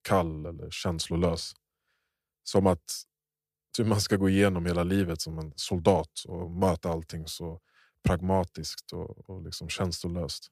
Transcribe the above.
kall eller känslolös. Som att typ, man ska gå igenom hela livet som en soldat och möta allting så pragmatiskt och, och liksom känslolöst.